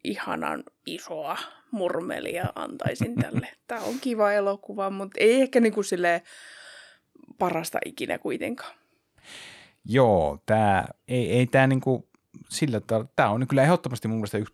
ihanan isoa murmelia antaisin tälle. Tämä on kiva elokuva, mutta ei ehkä niinku parasta ikinä kuitenkaan. Joo, tämä ei, ei tää niinku sillä, että tämä on kyllä ehdottomasti mun yksi